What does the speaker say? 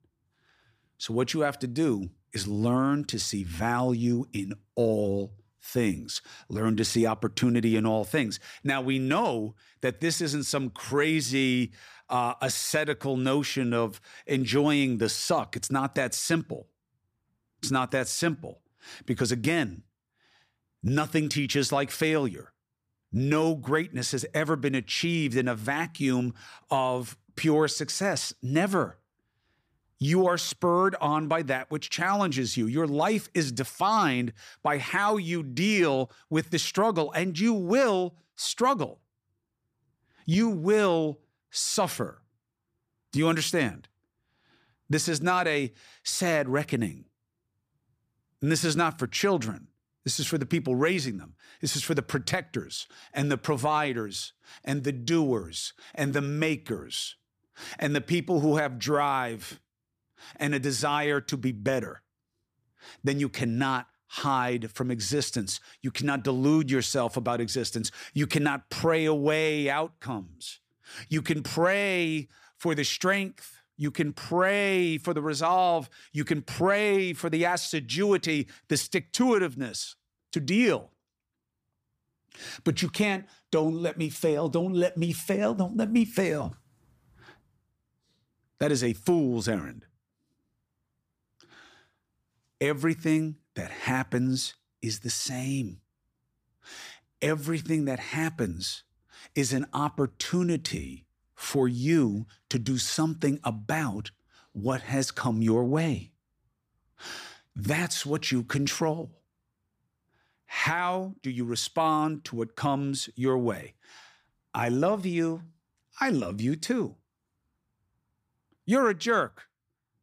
So, what you have to do is learn to see value in all things, learn to see opportunity in all things. Now, we know that this isn't some crazy, uh, ascetical notion of enjoying the suck. It's not that simple. It's not that simple. Because, again, nothing teaches like failure. No greatness has ever been achieved in a vacuum of Pure success, never. You are spurred on by that which challenges you. Your life is defined by how you deal with the struggle, and you will struggle. You will suffer. Do you understand? This is not a sad reckoning. And this is not for children. This is for the people raising them. This is for the protectors and the providers and the doers and the makers and the people who have drive and a desire to be better then you cannot hide from existence you cannot delude yourself about existence you cannot pray away outcomes you can pray for the strength you can pray for the resolve you can pray for the assiduity the stick-to-itiveness to deal but you can't don't let me fail don't let me fail don't let me fail that is a fool's errand. Everything that happens is the same. Everything that happens is an opportunity for you to do something about what has come your way. That's what you control. How do you respond to what comes your way? I love you. I love you too. You're a jerk.